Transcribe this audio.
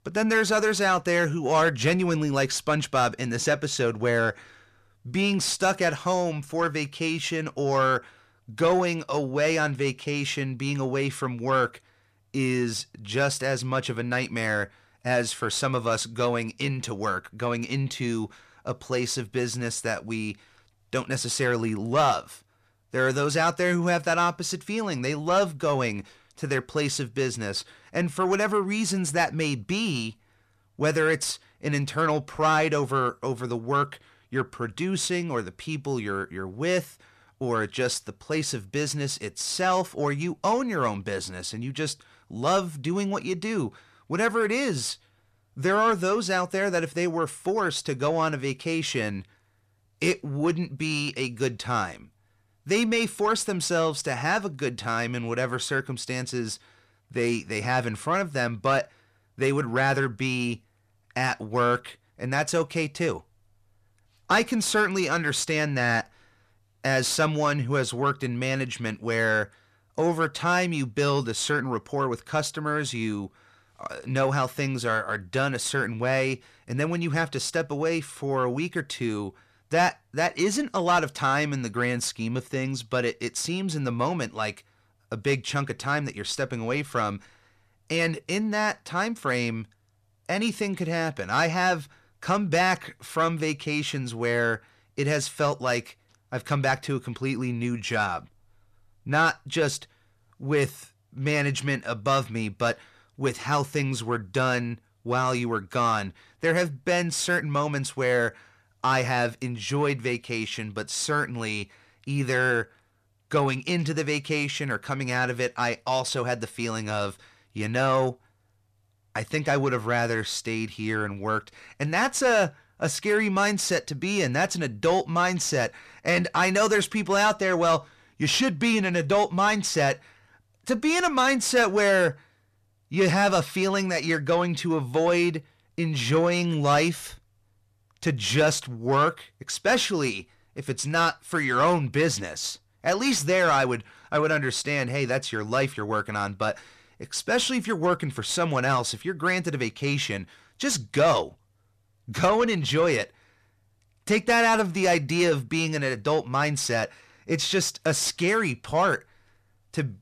But then there's others out there who are genuinely like SpongeBob in this episode where being stuck at home for vacation or going away on vacation, being away from work, is just as much of a nightmare as for some of us going into work, going into a place of business that we don't necessarily love. There are those out there who have that opposite feeling. They love going to their place of business. And for whatever reasons that may be, whether it's an internal pride over over the work you're producing or the people you're you're with or just the place of business itself or you own your own business and you just love doing what you do. Whatever it is, there are those out there that if they were forced to go on a vacation, it wouldn't be a good time. They may force themselves to have a good time in whatever circumstances they, they have in front of them, but they would rather be at work, and that's okay too. I can certainly understand that as someone who has worked in management, where over time you build a certain rapport with customers, you know how things are, are done a certain way, and then when you have to step away for a week or two. That, that isn't a lot of time in the grand scheme of things, but it, it seems in the moment like a big chunk of time that you're stepping away from. And in that time frame, anything could happen. I have come back from vacations where it has felt like I've come back to a completely new job, not just with management above me, but with how things were done while you were gone. There have been certain moments where, I have enjoyed vacation, but certainly either going into the vacation or coming out of it, I also had the feeling of, you know, I think I would have rather stayed here and worked. And that's a, a scary mindset to be in. That's an adult mindset. And I know there's people out there, well, you should be in an adult mindset. To be in a mindset where you have a feeling that you're going to avoid enjoying life to just work especially if it's not for your own business at least there I would I would understand hey that's your life you're working on but especially if you're working for someone else if you're granted a vacation just go go and enjoy it take that out of the idea of being in an adult mindset it's just a scary part to